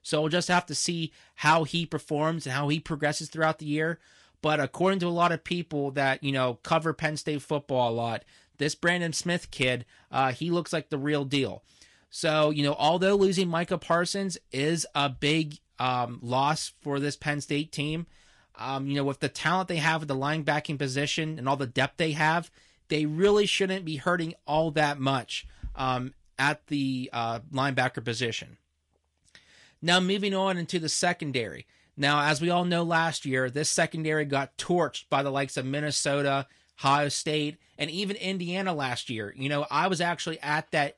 So we'll just have to see how he performs and how he progresses throughout the year. But according to a lot of people that you know cover Penn State football a lot, this Brandon Smith kid, uh, he looks like the real deal. So you know, although losing Micah Parsons is a big um, loss for this Penn State team, um, you know, with the talent they have at the linebacking position and all the depth they have, they really shouldn't be hurting all that much um, at the uh, linebacker position. Now moving on into the secondary. Now, as we all know last year, this secondary got torched by the likes of Minnesota, Ohio State, and even Indiana last year. You know, I was actually at that